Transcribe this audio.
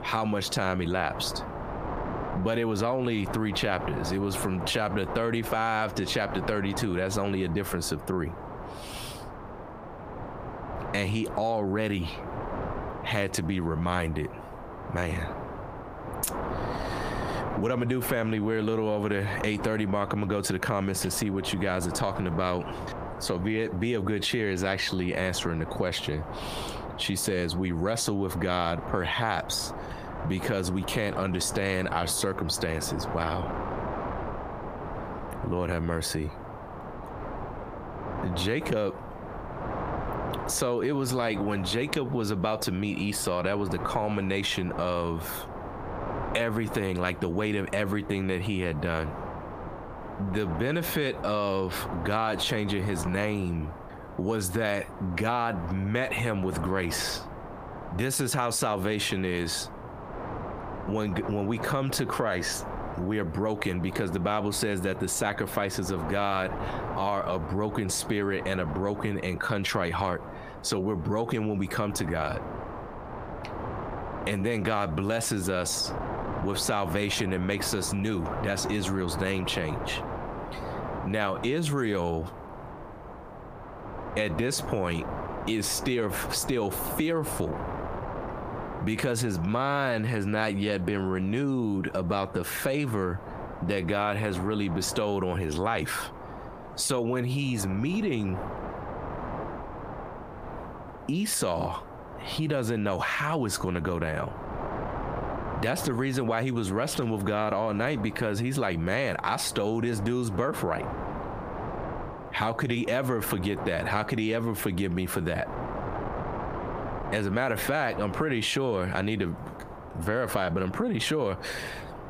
how much time elapsed. But it was only three chapters, it was from chapter 35 to chapter 32. That's only a difference of three. And he already had to be reminded, man. What I'm going to do, family, we're a little over the 830 mark. I'm going to go to the comments and see what you guys are talking about. So be, be of good cheer is actually answering the question. She says, we wrestle with God, perhaps because we can't understand our circumstances. Wow. Lord have mercy. Jacob. So it was like when Jacob was about to meet Esau, that was the culmination of everything, like the weight of everything that he had done. The benefit of God changing his name was that God met him with grace. This is how salvation is. When, when we come to Christ, we are broken because the Bible says that the sacrifices of God are a broken spirit and a broken and contrite heart so we're broken when we come to God and then God blesses us with salvation and makes us new that's Israel's name change now Israel at this point is still still fearful because his mind has not yet been renewed about the favor that God has really bestowed on his life so when he's meeting Esau, he doesn't know how it's going to go down. That's the reason why he was wrestling with God all night because he's like, "Man, I stole this dude's birthright. How could he ever forget that? How could he ever forgive me for that?" As a matter of fact, I'm pretty sure, I need to verify, but I'm pretty sure